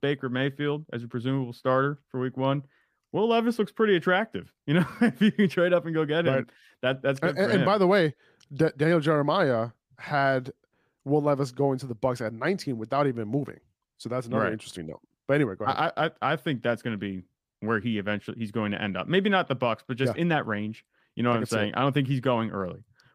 Baker Mayfield as a presumable starter for Week One. Will Levis looks pretty attractive, you know, if you can trade up and go get right. him, that That's good and, and him. by the way, D- Daniel Jeremiah had Will Levis going to the Bucks at 19 without even moving. So that's another right. interesting note. But anyway, go ahead. I, I I think that's going to be where he eventually he's going to end up. Maybe not the Bucks, but just yeah. in that range. You know like what I'm I saying? Say. I don't think he's going early.